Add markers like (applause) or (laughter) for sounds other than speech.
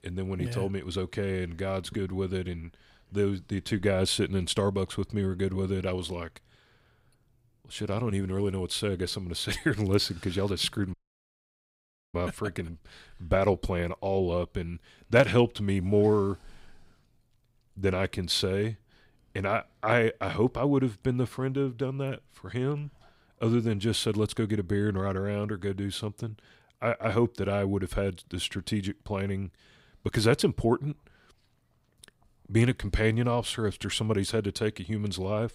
and then when he Man. told me it was okay and god's good with it and those the two guys sitting in starbucks with me were good with it i was like Shit, I don't even really know what to say. I guess I'm going to sit here and listen because y'all just screwed my freaking (laughs) battle plan all up. And that helped me more than I can say. And I, I, I hope I would have been the friend to have done that for him, other than just said, let's go get a beer and ride around or go do something. I, I hope that I would have had the strategic planning because that's important. Being a companion officer after somebody's had to take a human's